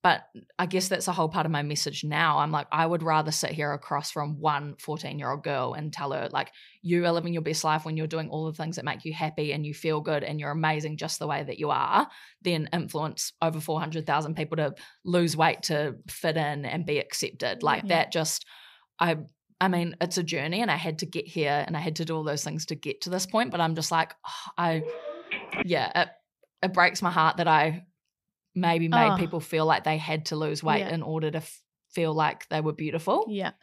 But I guess that's a whole part of my message now. I'm like, I would rather sit here across from one 14 year old girl and tell her, like, you are living your best life when you're doing all the things that make you happy and you feel good and you're amazing just the way that you are, than influence over 400,000 people to lose weight, to fit in and be accepted. Like, mm-hmm. that just, I, I mean, it's a journey, and I had to get here and I had to do all those things to get to this point. But I'm just like, oh, I, yeah, it, it breaks my heart that I maybe made oh. people feel like they had to lose weight yeah. in order to. F- Feel like they were beautiful.